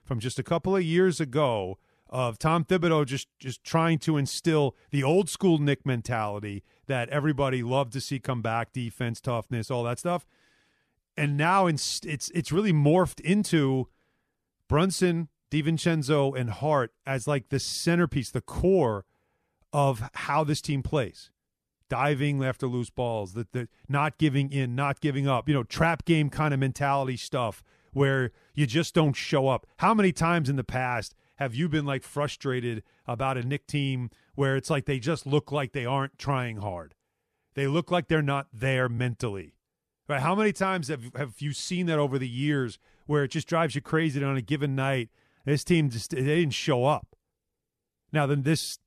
from just a couple of years ago of Tom Thibodeau just, just trying to instill the old school Nick mentality that everybody loved to see come back, defense, toughness, all that stuff. And now it's, it's, it's really morphed into Brunson, DiVincenzo, and Hart as like the centerpiece, the core of how this team plays diving after loose balls that not giving in not giving up you know trap game kind of mentality stuff where you just don't show up how many times in the past have you been like frustrated about a Nick team where it's like they just look like they aren't trying hard they look like they're not there mentally right how many times have have you seen that over the years where it just drives you crazy that on a given night this team just they didn't show up now then this